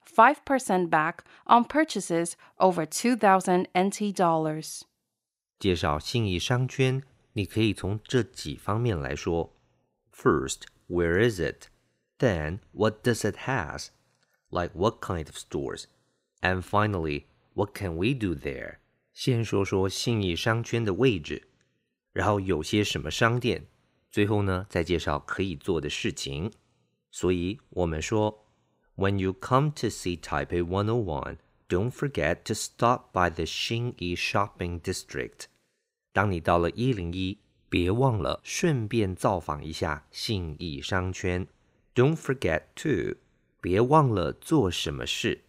5% back on purchases over $2,000. NT First, where is it? Then, what does it have? like what kind of stores and finally what can we do there? 先说说信义商圈的位置,然后有些什么商店, when you come to see Taipei 101, don't forget to stop by the Xingyi shopping district. 當你到了别忘了顺便造访一下信义商圈 Don't forget to